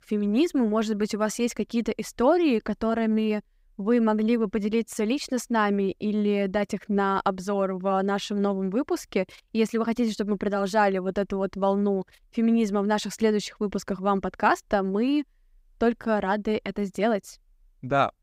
феминизму? Может быть, у вас есть какие-то истории, которыми вы могли бы поделиться лично с нами или дать их на обзор в нашем новом выпуске? Если вы хотите, чтобы мы продолжали вот эту вот волну феминизма в наших следующих выпусках вам подкаста, мы только рады это сделать. Да,